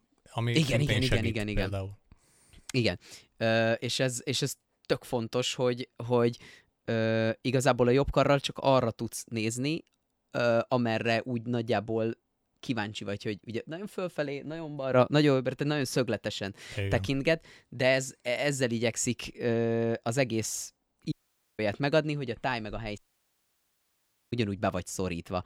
ami igen igen, segít, igen, igen, például. Igen. E, és, ez, és ez Tök fontos, hogy, hogy uh, igazából a jobb karral csak arra tudsz nézni, uh, amerre úgy nagyjából kíváncsi vagy, hogy ugye nagyon fölfelé, nagyon balra, nagyon, de nagyon szögletesen tekinget de ez ezzel igyekszik uh, az egész illúzióját megadni, hogy a táj meg a helyszín ugyanúgy be vagy szorítva